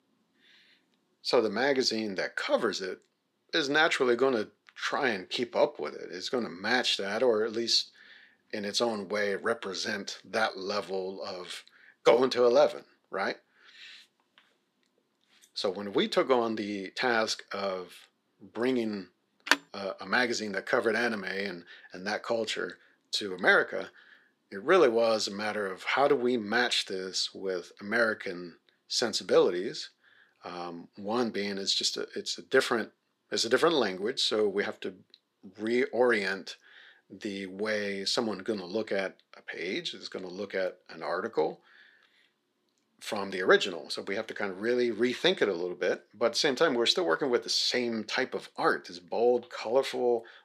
So, the magazine that covers it is naturally going to try and keep up with it, it's going to match that, or at least in its own way, represent that level of Go. going to 11, right? So, when we took on the task of bringing a magazine that covered anime and and that culture to America, it really was a matter of how do we match this with American sensibilities. Um, one being, it's just a, it's a different it's a different language, so we have to reorient the way someone's gonna look at a page. Is gonna look at an article from the original. So we have to kind of really rethink it a little bit, but at the same time, we're still working with the same type of art, this bold, colorful,